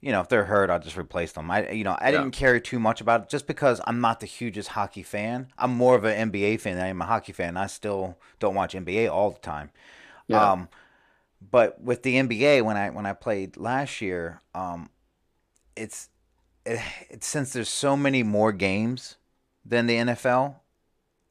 you know if they're hurt, I'll just replace them I you know I yeah. didn't care too much about it just because I'm not the hugest hockey fan. I'm more of an NBA fan than I am a hockey fan I still don't watch NBA all the time yeah. um but with the NBA when I when I played last year um, it's it, it's since there's so many more games than the NFL.